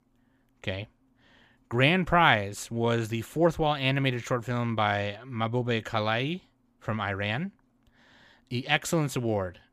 Okay Grand Prize was the fourth wall animated short film by Mabube Kalai from Iran The Excellence Award